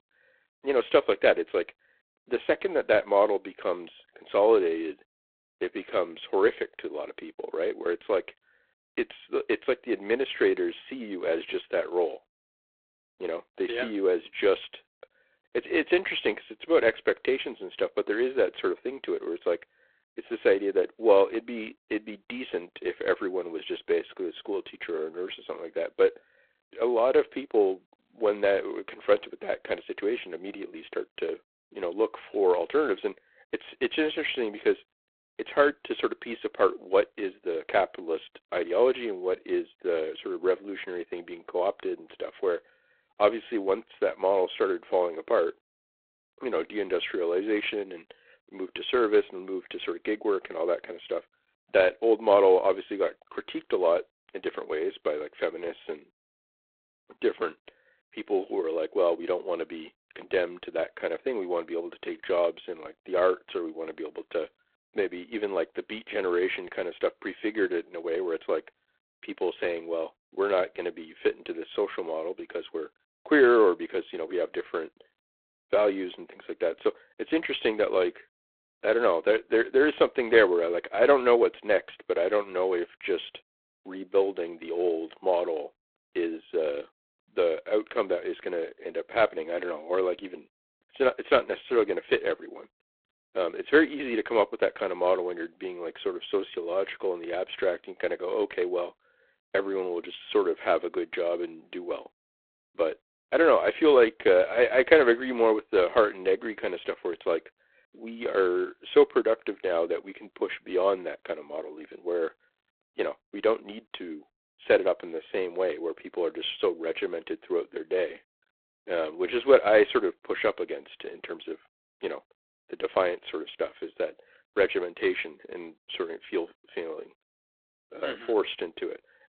you know, stuff like that. It's like the second that that model becomes consolidated, it becomes horrific to a lot of people, right? Where it's like. It's, it's like the administrators see you as just that role you know they yeah. see you as just it's, it's interesting because it's about expectations and stuff but there is that sort of thing to it where it's like it's this idea that well it'd be it'd be decent if everyone was just basically a school teacher or a nurse or something like that but a lot of people when that were confronted with that kind of situation immediately start to you know look for alternatives and it's it's interesting because it's hard to sort of piece apart what is the capitalist ideology and what is the sort of revolutionary thing being co-opted and stuff where obviously once that model started falling apart you know deindustrialization and move to service and move to sort of gig work and all that kind of stuff that old model obviously got critiqued a lot in different ways by like feminists and different people who are like well we don't want to be condemned to that kind of thing we want to be able to take jobs in like the arts or we want to be able to Maybe, even like the beat generation kind of stuff prefigured it in a way where it's like people saying, "Well, we're not gonna be fit into this social model because we're queer or because you know we have different values and things like that, so it's interesting that like I don't know there there there is something there where I like I don't know what's next, but I don't know if just rebuilding the old model is uh, the outcome that is gonna end up happening, I don't know, or like even it's not it's not necessarily gonna fit everyone. Um, it's very easy to come up with that kind of model when you're being like sort of sociological in the abstract and kind of go, okay, well, everyone will just sort of have a good job and do well. But I don't know, I feel like uh, I, I kind of agree more with the heart and negri kind of stuff where it's like we are so productive now that we can push beyond that kind of model even where you know we don't need to set it up in the same way where people are just so regimented throughout their day, um, which is what I sort of push up against in terms of, you know, the defiant sort of stuff is that regimentation and sort of feel feeling uh, mm-hmm. forced into it.